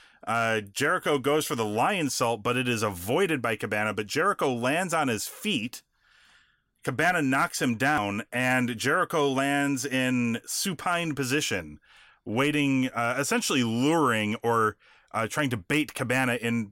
Uh, Jericho goes for the lion's salt, but it is avoided by Cabana, but Jericho lands on his feet. Cabana knocks him down, and Jericho lands in supine position, waiting, uh, essentially luring, or... Uh, trying to bait Cabana